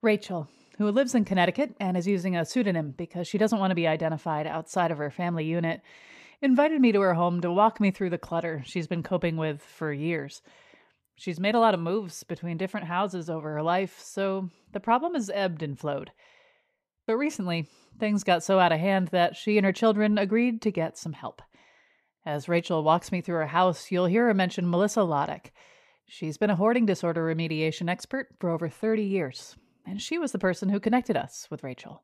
Rachel, who lives in Connecticut and is using a pseudonym because she doesn't want to be identified outside of her family unit, invited me to her home to walk me through the clutter she's been coping with for years. She's made a lot of moves between different houses over her life, so the problem has ebbed and flowed. But recently, things got so out of hand that she and her children agreed to get some help. As Rachel walks me through her house, you'll hear her mention Melissa Loddick. She's been a hoarding disorder remediation expert for over 30 years, and she was the person who connected us with Rachel.